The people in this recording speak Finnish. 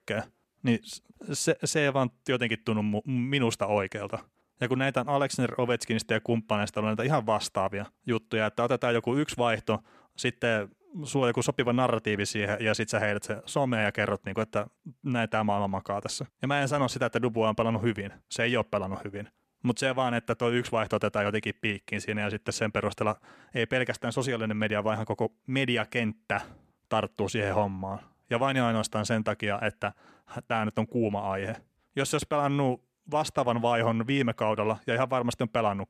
Niin se, se, se, ei vaan jotenkin tunnu mu- minusta oikealta. Ja kun näitä on Aleksner ja kumppaneista, on näitä ihan vastaavia juttuja, että otetaan joku yksi vaihto, sitten sulla on joku sopiva narratiivi siihen, ja sitten sä heidät se somea ja kerrot, että näin tämä maailma makaa tässä. Ja mä en sano sitä, että Dubua on pelannut hyvin. Se ei oo pelannut hyvin. Mutta se vaan, että tuo yksi vaihto otetaan jotenkin piikkiin siinä, ja sitten sen perusteella ei pelkästään sosiaalinen media, vaan ihan koko mediakenttä tarttuu siihen hommaan. Ja vain ja ainoastaan sen takia, että tämä nyt on kuuma aihe. Jos se pelannut vastaavan vaihon viime kaudella, ja ihan varmasti on